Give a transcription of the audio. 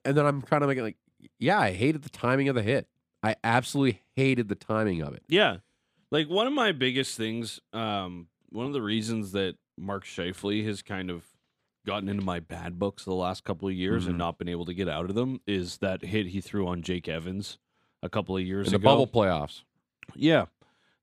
And then I'm kind of like, "Yeah, I hated the timing of the hit. I absolutely hated the timing of it." Yeah. Like one of my biggest things, um, one of the reasons that Mark Shifley has kind of gotten into my bad books the last couple of years mm-hmm. and not been able to get out of them is that hit he threw on Jake Evans a couple of years In ago. The bubble playoffs. Yeah.